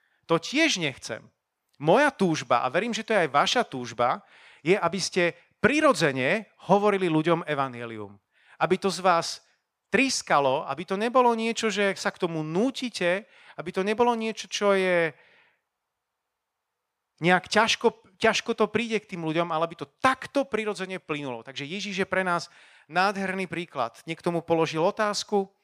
To tiež nechcem. Moja túžba, a verím, že to je aj vaša túžba, je, aby ste prirodzene hovorili ľuďom Evangelium. Aby to z vás triskalo, aby to nebolo niečo, že sa k tomu nútite, aby to nebolo niečo, čo je nejak ťažko, ťažko, to príde k tým ľuďom, ale aby to takto prirodzene plynulo. Takže Ježíš je pre nás nádherný príklad. Niekto mu položil otázku,